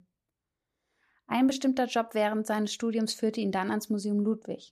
Ein bestimmter Job während seines Studiums führte ihn dann ans Museum Ludwig.